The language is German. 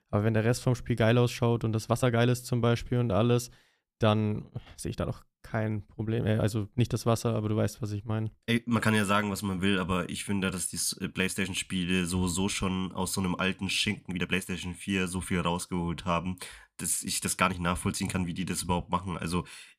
aber wenn der Rest vom Spiel geil ausschaut und das Wasser geil ist, zum Beispiel und alles, dann sehe ich da doch kein Problem. Also nicht das Wasser, aber du weißt, was ich meine. Ey, man kann ja sagen, was man will, aber ich finde, dass die PlayStation-Spiele sowieso schon aus so einem alten Schinken wie der PlayStation 4 so viel rausgeholt haben dass ich das gar nicht nachvollziehen kann, wie die das überhaupt machen. Also,